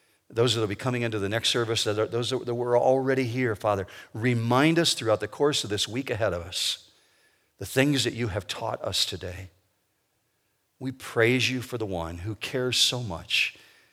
Those that will be coming into the next service, those that were already here, Father, remind us throughout the course of this week ahead of us the things that you have taught us today. We praise you for the one who cares so much